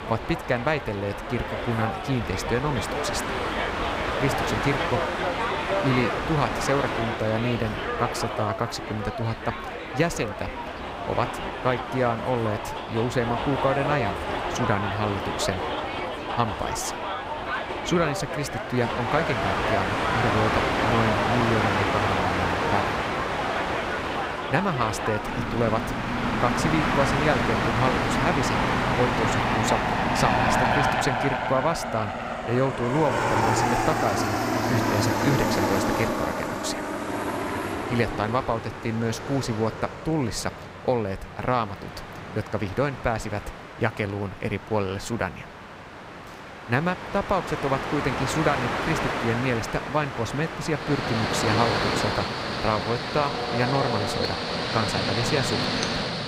ovat pitkään väitelleet kirkkokunnan kiinteistöjen omistuksesta. Kristuksen kirkko, yli 1000 seurakuntaa ja niiden 220 000 jäsentä ovat kaikkiaan olleet jo useimman kuukauden ajan Sudanin hallituksen hampaissa. Sudanissa kristittyjä on kaiken kaikkiaan arviolta noin miljoonan ja kahden miljoonan välillä. Nämä haasteet tulevat kaksi viikkoa sen jälkeen, kun hallitus hävisi oikeusjuttunsa samaista Kristuksen kirkkoa vastaan ja joutui luovuttamaan sille takaisin yhteensä 19 kirkkorakennuksia. Hiljattain vapautettiin myös kuusi vuotta tullissa olleet raamatut, jotka vihdoin pääsivät jakeluun eri puolille Sudania. Nämä tapaukset ovat kuitenkin Sudanin kristittyjen mielestä vain kosmeettisia pyrkimyksiä hallitukselta rauhoittaa ja normalisoida kansainvälisiä suhteita.